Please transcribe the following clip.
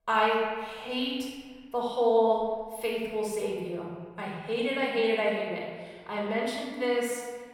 I hate the whole "faith will save you." I hate it. I hate it. I hate it. I mentioned this